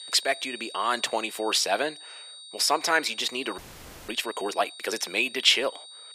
expect you to be on 24 7. Well, sometimes you just need to reach for a Coors Light because it's made to chill.